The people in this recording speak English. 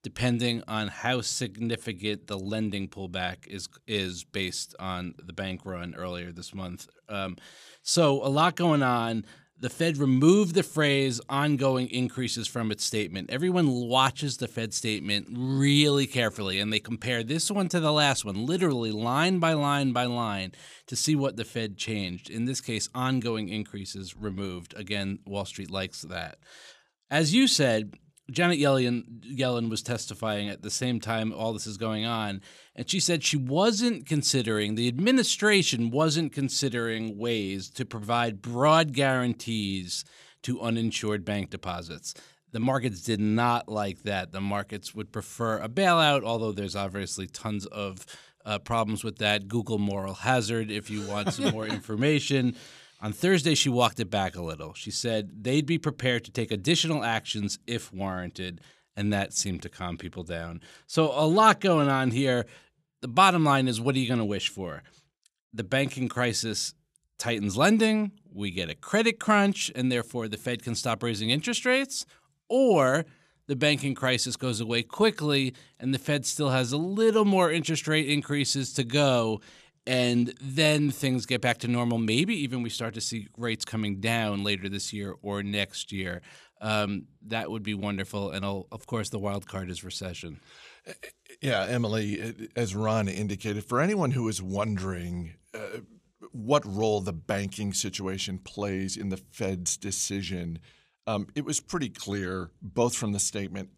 depending on how significant the lending pullback is is based on the bank run earlier this month. Um, so a lot going on the Fed removed the phrase ongoing increases from its statement. Everyone watches the Fed statement really carefully and they compare this one to the last one literally line by line by line to see what the Fed changed in this case ongoing increases removed. again, Wall Street likes that. as you said, Janet Yellen, Yellen was testifying at the same time all this is going on, and she said she wasn't considering, the administration wasn't considering ways to provide broad guarantees to uninsured bank deposits. The markets did not like that. The markets would prefer a bailout, although there's obviously tons of uh, problems with that. Google Moral Hazard if you want some more information. On Thursday, she walked it back a little. She said they'd be prepared to take additional actions if warranted, and that seemed to calm people down. So, a lot going on here. The bottom line is what are you going to wish for? The banking crisis tightens lending, we get a credit crunch, and therefore the Fed can stop raising interest rates, or the banking crisis goes away quickly and the Fed still has a little more interest rate increases to go. And then things get back to normal. Maybe even we start to see rates coming down later this year or next year. Um, that would be wonderful. And I'll, of course, the wild card is recession. Yeah, Emily, as Ron indicated, for anyone who is wondering uh, what role the banking situation plays in the Fed's decision, um, it was pretty clear, both from the statement